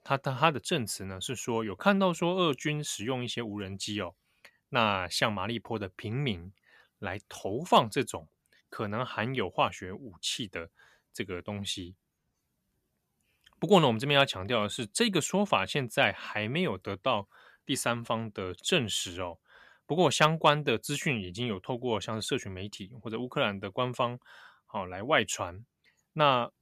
他他的证词呢是说有看到说俄军使用一些无人机哦，那像马利坡的平民来投放这种可能含有化学武器的这个东西。不过呢，我们这边要强调的是，这个说法现在还没有得到第三方的证实哦。不过相关的资讯已经有透过像是社群媒体或者乌克兰的官方好来外传。那